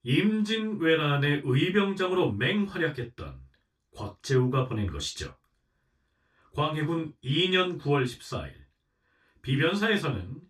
임진왜란의 의병장으로 맹활약했던 곽재우가 보낸 것이죠. 광해군 2년 9월 14일 비변사에서는